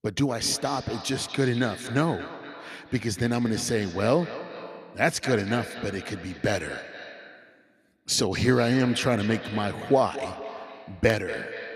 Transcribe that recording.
But do I stop at just good enough? No. Because then I'm going to say, "Well, that's good enough, but it could be better." So here I am trying to make my why better.